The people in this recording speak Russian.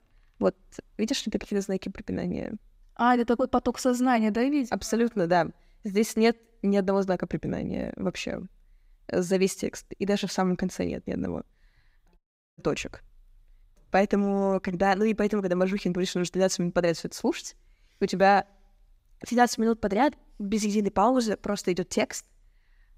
вот видишь ли ты какие-то знаки препинания? А, это такой поток сознания, да, Видишь? Абсолютно, да. Здесь нет ни одного знака препинания вообще за весь текст. И даже в самом конце нет ни одного. более точек. Поэтому, когда. Ну и поэтому, когда Мужхин получил, что нужно мне подается это слушать у тебя 15 минут подряд без единой паузы просто идет текст